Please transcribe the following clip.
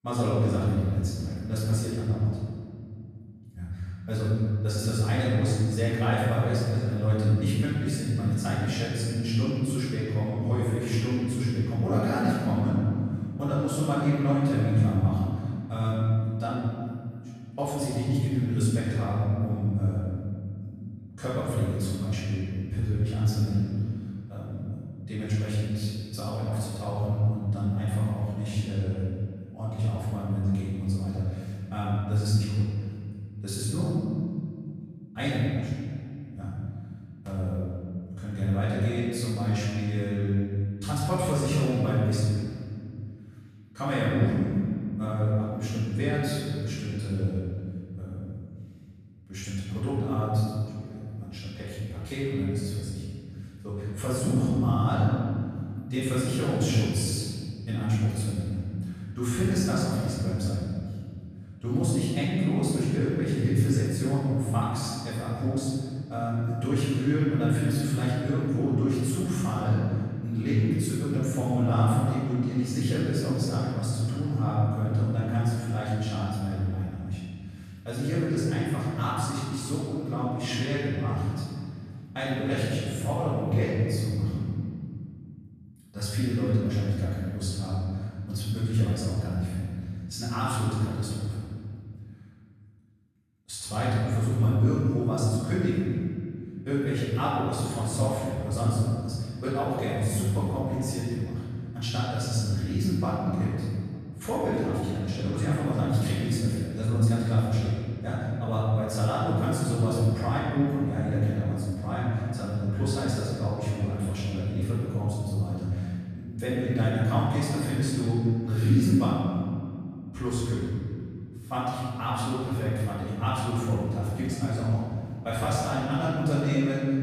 mal salopp gesagt, wie den letzten Dreck. Und das passiert andauernd. Ja? Also. Das ist das eine, wo es sehr greifbar ist. Also wenn Leute nicht pünktlich sind, meine Zeit nicht schätzen, Stunden zu spät kommen, häufig Stunden zu spät kommen oder gar nicht kommen und dann musst du mal eben neuen Termin klar machen, dann offensichtlich nicht genügend Respekt haben, um Körperpflege zum Beispiel persönlich anzuwenden, dementsprechend zur Arbeit aufzutauchen und dann einfach auch nicht ordentlich aufräumen, wenn sie gehen und so weiter. Das ist nicht cool. Das ist nur... Eine Branche. Ja. Wir können gerne weitergehen, zum Beispiel Transportversicherungen bei Logistikern. Kann man ja buchen, ab einem bestimmten Wert, bestimmte, bestimmte Produktart, zum Beispiel anstatt Päckchen Paket und dann ist es versichert. So, versuch mal, den Versicherungsschutz in Anspruch zu nehmen. Du findest das auf diesen Webseiten nicht. Du musst dich endlos durch irgendwelche Hilfesektionen und Fax, FAQs durchwühlen und dann findest du vielleicht irgendwo durch Zufall einen Link zu irgendeinem Formular, von dem du dir nicht sicher bist, ob es damit was zu tun haben könnte und dann kannst du vielleicht eine Schadensmeldung einreichen. Also hier wird es einfach absichtlich so unglaublich schwer gemacht, eine berechtigte Forderung geltend zu machen. Dass viele Leute wahrscheinlich gar keine Lust haben und es möglicherweise auch gar nicht finden. Das ist eine absolute Katastrophe. Das zweite, versuch mal irgendwo was zu kündigen. Irgendwelche Abos von Software oder sonst irgendwas. Wird auch gerne super kompliziert gemacht. Anstatt dass es einen riesen Button gibt, Vorbildhaft hier an der Stelle, muss ich einfach mal sagen, ich krieg nichts dafür, dass wir uns ganz klar verstehen. Ja? Aber bei Zalando kannst du sowas wie Prime buchen. Ja, jeder kennt Amazon Prime. Zalando Plus heißt das, glaube ich, wo du einfach schneller geliefert bekommst und so weiter. Wenn du in deinen Account gehst, da findest du einen riesen Button plus kündigen. Fand ich absolut perfekt, fand ich absolut vorbildhaft. Gibt es also auch. Bei Fast allen anderen Unternehmen,